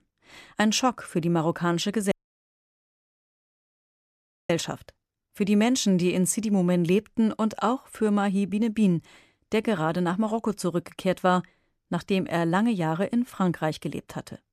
Ein Schock für die marokkanische Gesellschaft, für die Menschen, die in Sidi Moumen lebten und auch für Mahi Binebin, der gerade nach Marokko zurückgekehrt war, nachdem er lange Jahre in Frankreich gelebt hatte.